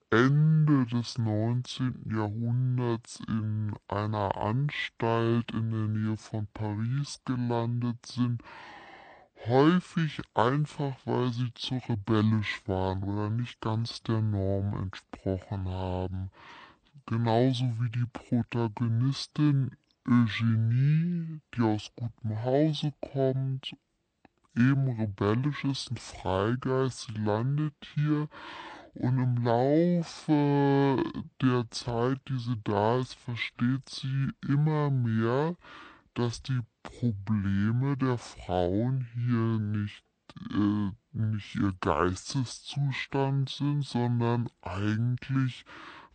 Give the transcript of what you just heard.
Ende des 19. Jahrhunderts in einer Anstalt in der Nähe von Paris gelandet sind, häufig einfach, weil sie zu rebellisch waren oder nicht ganz der Norm entsprochen haben. Genauso wie die Protagonistin Eugenie, die aus gutem Hause kommt eben rebellisch ist ein Freigeist, sie landet hier und im Laufe der Zeit, die sie da ist, versteht sie immer mehr, dass die Probleme der Frauen hier nicht, nicht ihr Geisteszustand sind, sondern eigentlich